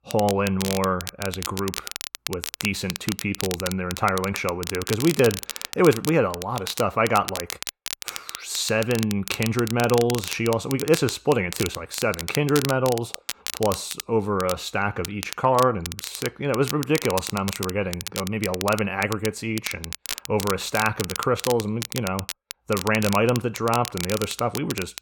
haul in more as a group with decent two people than their entire Link Show would do. Because we did it was we had a lot of stuff. I got like Seven kindred medals. She also we this is splitting it too, so like seven kindred medals plus over a stack of each card and six you know, it was ridiculous how much we were getting. Uh, maybe eleven aggregates each and over a stack of the crystals and you know, the random items that dropped and the other stuff. We were just